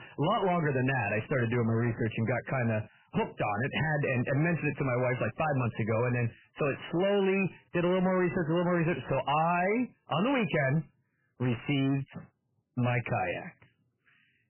a lot longer than that, I started doing my research and got kind of hooked on it, had and, and mentioned it to my wife like five months ago. And then so it slowly did a little more research, a little more research. So I, on the weekend, received my kayak.